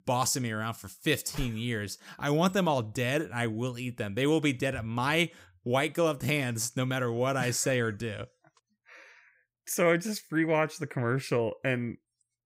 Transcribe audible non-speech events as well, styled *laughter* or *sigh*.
bossing me around for fifteen years. I want them all dead, and I will eat them. They will be dead at my white gloved hands, no matter what I say or do. *laughs* so I just rewatched the commercial, and